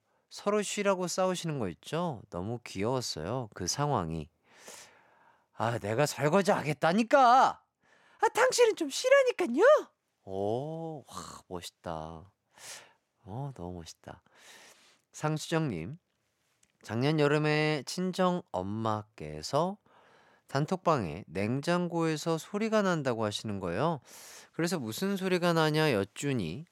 서로 쉬라고 싸우시는 거 있죠? 너무 귀여웠어요. 그 상황이. 아, 내가 설거지 하겠다니까! 아, 당신은 좀 쉬라니까요? 오, 와, 멋있다. 어, 너무 멋있다. 상수정님. 작년 여름에 친정 엄마께서 단톡방에 냉장고에서 소리가 난다고 하시는 거예요. 그래서 무슨 소리가 나냐 여쭈니?